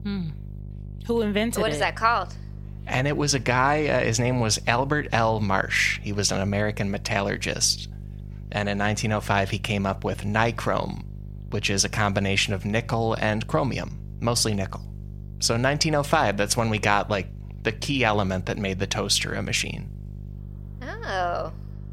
Mm. Who invented what it? What is that called? And it was a guy uh, his name was Albert L. Marsh. He was an American metallurgist and in 1905 he came up with nichrome which is a combination of nickel and chromium mostly nickel. So 1905 that's when we got like the key element that made the toaster a machine. Oh.